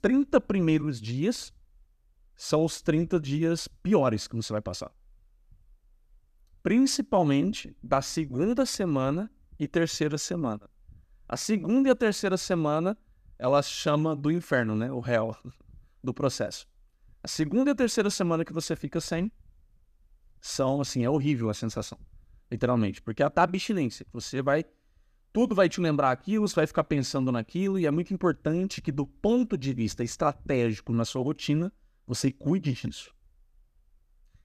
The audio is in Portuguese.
30 primeiros dias são os 30 dias piores que você vai passar. Principalmente da segunda semana e terceira semana. A segunda e a terceira semana, ela chama do inferno, né? O réu do processo. A segunda e a terceira semana que você fica sem, são assim, é horrível a sensação. Literalmente. Porque é a até abstinência. Você vai. Tudo vai te lembrar aquilo, você vai ficar pensando naquilo. E é muito importante que, do ponto de vista estratégico na sua rotina, você cuide disso.